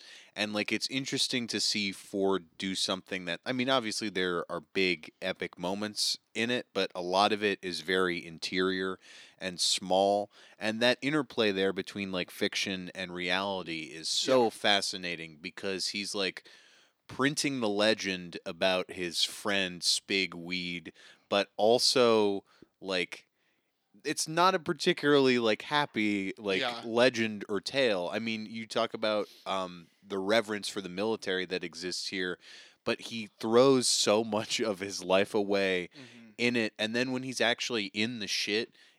and like it's interesting to see ford do something that i mean obviously there are big epic moments in it but a lot of it is very interior and small and that interplay there between like fiction and reality is so fascinating because he's like printing the legend about his friend spig weed but also like it's not a particularly like happy like yeah. legend or tale i mean you talk about um the reverence for the military that exists here but he throws so much of his life away mm-hmm. in it and then when he's actually in the shit